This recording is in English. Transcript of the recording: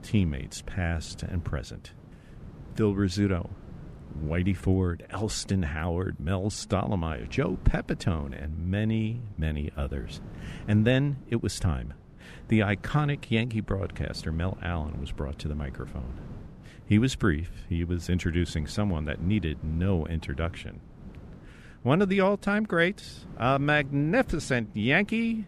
teammates past and present Phil Rizzuto, Whitey Ford, Elston Howard, Mel Stolomy, Joe Pepitone, and many, many others. And then it was time. The iconic Yankee broadcaster Mel Allen was brought to the microphone. He was brief, he was introducing someone that needed no introduction. One of the all time greats, a magnificent Yankee,